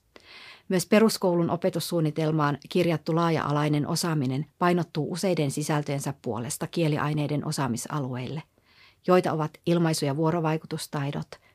Myös peruskoulun opetussuunnitelmaan kirjattu laaja-alainen osaaminen painottuu useiden sisältöensä puolesta kieliaineiden osaamisalueille, joita ovat ilmaisu- ja vuorovaikutustaidot,